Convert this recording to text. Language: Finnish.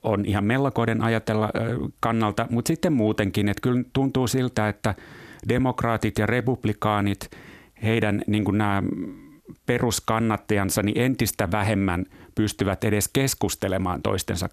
on ihan mellakoiden ajatella kannalta, mutta sitten muutenkin, että kyllä tuntuu siltä, että Demokraatit ja republikaanit, heidän niin kuin nämä peruskannattajansa niin entistä vähemmän pystyvät edes keskustelemaan toistensa